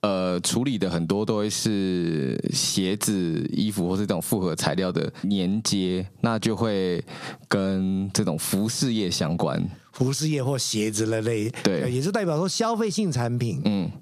呃，处理的很多都会是鞋子、衣服或是这种复合材料的粘接，那就会跟这种服饰业相关，服饰业或鞋子的类，对，也是代表说消费性产品，嗯